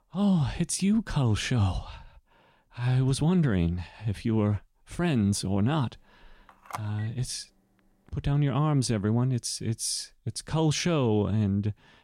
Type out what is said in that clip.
oh, it's you, Cole I was wondering if you were friends or not. Uh it's Put down your arms, everyone! It's it's it's Kul Show and